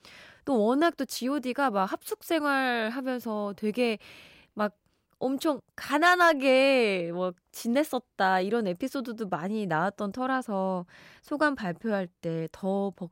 또 워낙 또 GOD가 막 합숙 생활 하면서 되게 막 엄청, 가난하게, 뭐, 지냈었다, 이런 에피소드도 많이 나왔던 터라서, 소감 발표할 때더